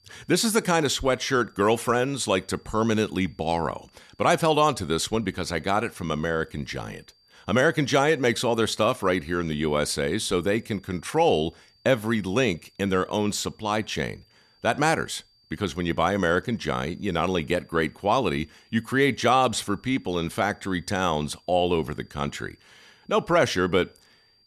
This is the kind of sweatshirt girlfriends like to permanently borrow, but I've held on to this one because I got it from American Giant. American Giant makes all their stuff right here in the USA so they can control every link in their own supply chain. That matters because when you buy American Giant, you not only get great quality, you create jobs for people in factory towns all over the country. No pressure, but